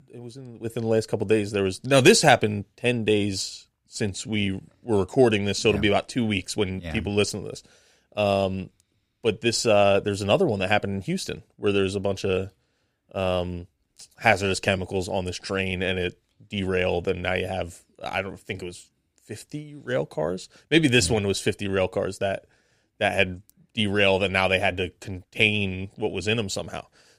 it was in, within the last couple of days. There was now this happened ten days since we were recording this. So yeah. it'll be about two weeks when yeah. people listen to this. Um, but this, uh, there's another one that happened in Houston where there's a bunch of um, hazardous chemicals on this train and it derailed. And now you have—I don't think it was 50 rail cars. Maybe this mm-hmm. one was 50 rail cars that that had derailed. And now they had to contain what was in them somehow.